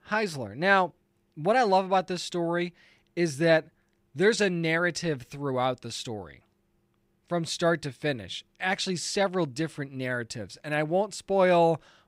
heisler now what i love about this story is that there's a narrative throughout the story from start to finish actually several different narratives and i won't spoil